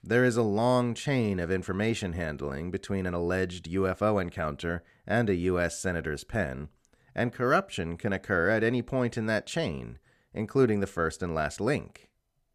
There is a long chain of information handling between an alleged UFO encounter and a U.S. senator's pen, and corruption can occur at any point in that chain, including the first and last link.